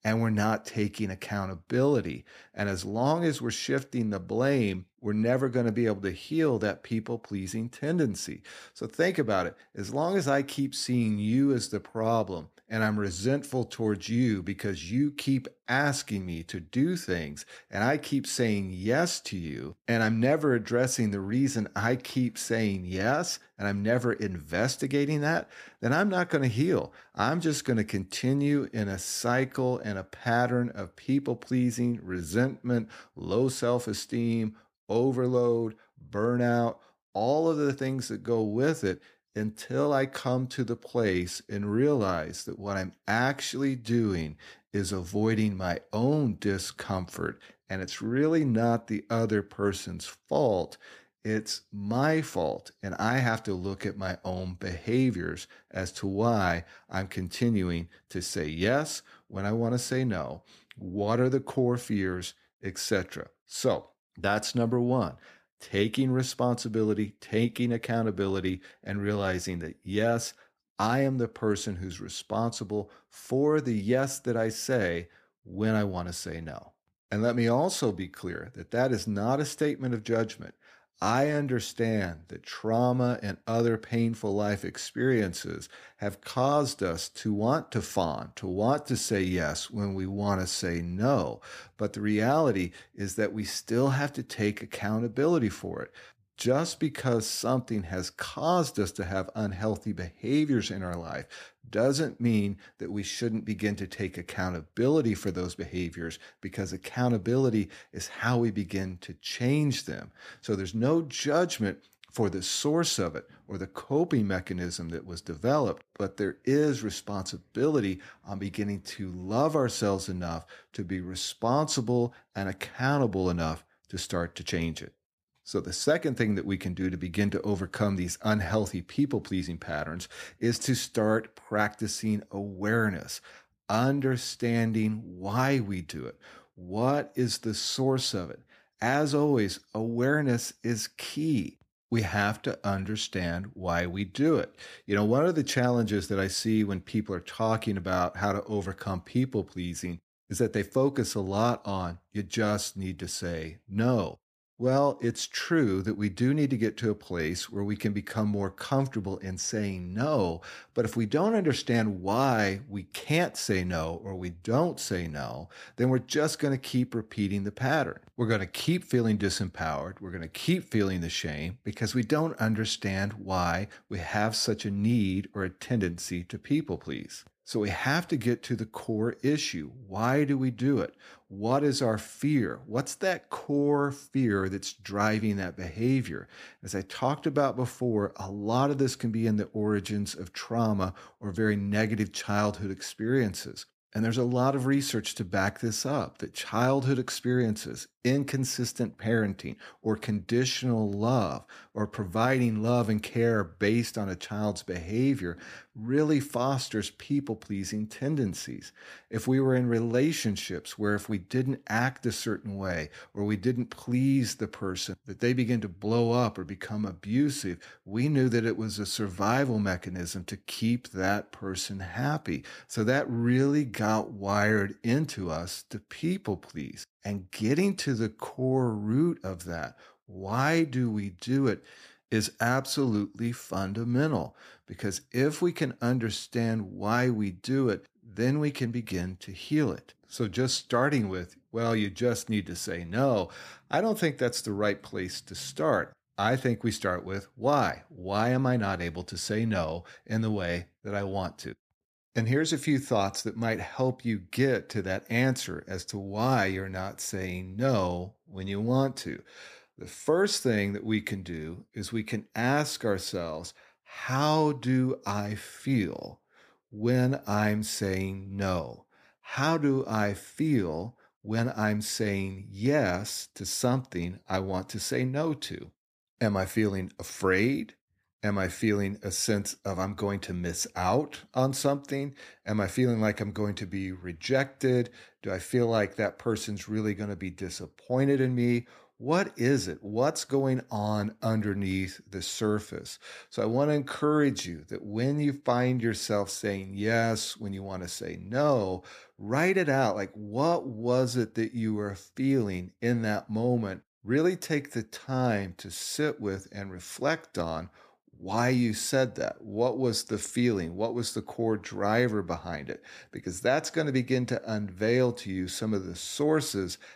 and we're not taking accountability. And as long as we're shifting the blame, we're never going to be able to heal that people pleasing tendency. So think about it. As long as I keep seeing you as the problem and I'm resentful towards you because you keep Asking me to do things, and I keep saying yes to you, and I'm never addressing the reason I keep saying yes, and I'm never investigating that, then I'm not going to heal. I'm just going to continue in a cycle and a pattern of people pleasing, resentment, low self esteem, overload, burnout, all of the things that go with it until i come to the place and realize that what i'm actually doing is avoiding my own discomfort and it's really not the other person's fault it's my fault and i have to look at my own behaviors as to why i'm continuing to say yes when i want to say no what are the core fears etc so that's number 1 Taking responsibility, taking accountability, and realizing that yes, I am the person who's responsible for the yes that I say when I want to say no. And let me also be clear that that is not a statement of judgment. I understand that trauma and other painful life experiences have caused us to want to fawn, to want to say yes when we want to say no. But the reality is that we still have to take accountability for it. Just because something has caused us to have unhealthy behaviors in our life doesn't mean that we shouldn't begin to take accountability for those behaviors because accountability is how we begin to change them. So there's no judgment for the source of it or the coping mechanism that was developed, but there is responsibility on beginning to love ourselves enough to be responsible and accountable enough to start to change it. So the second thing that we can do to begin to overcome these unhealthy people pleasing patterns is to start practicing awareness, understanding why we do it. What is the source of it? As always, awareness is key. We have to understand why we do it. You know, one of the challenges that I see when people are talking about how to overcome people pleasing is that they focus a lot on, you just need to say no. Well, it's true that we do need to get to a place where we can become more comfortable in saying no. But if we don't understand why we can't say no or we don't say no, then we're just going to keep repeating the pattern. We're going to keep feeling disempowered. We're going to keep feeling the shame because we don't understand why we have such a need or a tendency to people please. So we have to get to the core issue. Why do we do it? What is our fear? What's that core fear that's driving that behavior? As I talked about before, a lot of this can be in the origins of trauma or very negative childhood experiences. And there's a lot of research to back this up that childhood experiences Inconsistent parenting or conditional love or providing love and care based on a child's behavior really fosters people pleasing tendencies. If we were in relationships where if we didn't act a certain way or we didn't please the person that they begin to blow up or become abusive, we knew that it was a survival mechanism to keep that person happy. So that really got wired into us to people please. And getting to the core root of that. Why do we do it is absolutely fundamental because if we can understand why we do it, then we can begin to heal it. So just starting with, well, you just need to say no. I don't think that's the right place to start. I think we start with why, why am I not able to say no in the way that I want to? And here's a few thoughts that might help you get to that answer as to why you're not saying no when you want to. The first thing that we can do is we can ask ourselves, how do I feel when I'm saying no? How do I feel when I'm saying yes to something I want to say no to? Am I feeling afraid? Am I feeling a sense of I'm going to miss out on something? Am I feeling like I'm going to be rejected? Do I feel like that person's really going to be disappointed in me? What is it? What's going on underneath the surface? So I want to encourage you that when you find yourself saying yes, when you want to say no, write it out. Like, what was it that you were feeling in that moment? Really take the time to sit with and reflect on why you said that? What was the feeling? What was the core driver behind it? Because that's going to begin to unveil to you some of the sources